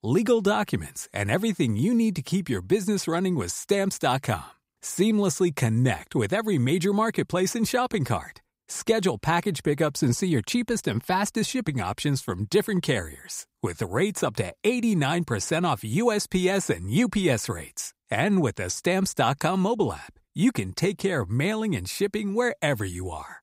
legal documents, and everything you need to keep your business running with Stamps.com. Seamlessly connect with every major marketplace and shopping cart. Schedule package pickups and see your cheapest and fastest shipping options from different carriers. With rates up to 89% off USPS and UPS rates. And with the Stamps.com mobile app, you can take care of mailing and shipping wherever you are.